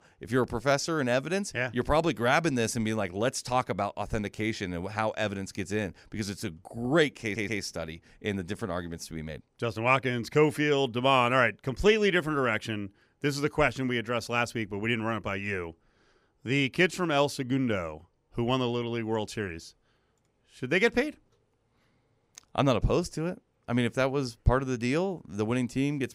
if you're a professor in evidence, yeah. you're probably grabbing this and being like, let's talk about authentication and how evidence gets in because it's a great case study in the different arguments to be made. Justin Watkins, Cofield, Devon. All right, completely different direction. This is the question we addressed last week, but we didn't run it by you. The kids from El Segundo who won the Little League World Series, should they get paid? I'm not opposed to it. I mean, if that was part of the deal, the winning team gets